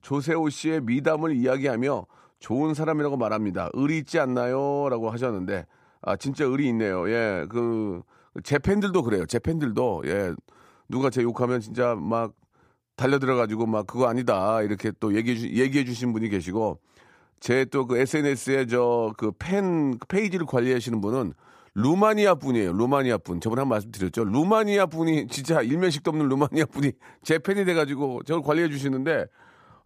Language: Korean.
조세호 씨의 미담을 이야기하며 좋은 사람이라고 말합니다. 의리 있지 않나요? 라고 하셨는데, 아, 진짜 의리 있네요. 예, 그, 제 팬들도 그래요. 제 팬들도, 예, 누가 제 욕하면 진짜 막 달려들어가지고 막 그거 아니다. 이렇게 또 얘기해주신 얘기해 분이 계시고, 제또그 SNS에 저그팬 페이지를 관리하시는 분은 루마니아 분이에요 루마니아 분 저번에 한번 말씀드렸죠. 루마니아 분이 진짜 일면식도 없는 루마니아 분이제 팬이 돼가지고 저걸 관리해 주시는데